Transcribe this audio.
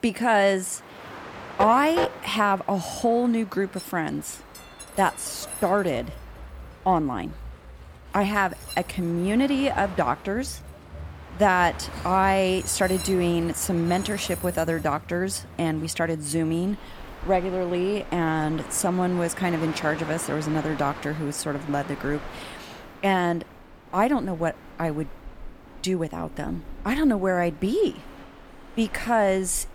because i have a whole new group of friends that started online i have a community of doctors that I started doing some mentorship with other doctors and we started zooming regularly and someone was kind of in charge of us there was another doctor who was sort of led the group and I don't know what I would do without them I don't know where I'd be because